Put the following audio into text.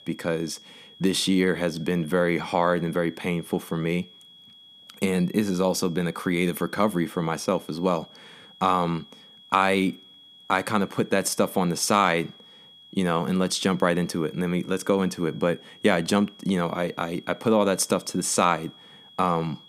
because this year has been very hard and very painful for me, and this has also been a creative recovery for myself as well. Um, I, I kind of put that stuff on the side. You know, and let's jump right into it. Let me let's go into it. But yeah, I jumped, you know, I, I, I put all that stuff to the side, um,